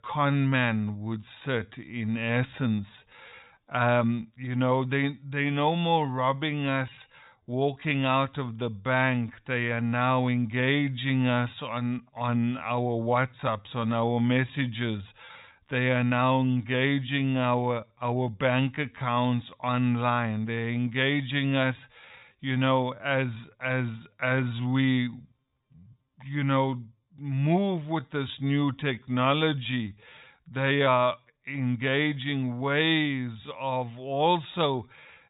con man would sit in essence. Um, you know, they they no more robbing us, walking out of the bank. They are now engaging us on on our WhatsApps, on our messages. They are now engaging our, our bank accounts online. They're engaging us, you know, as, as, as we... You know, move with this new technology. They are engaging ways of also,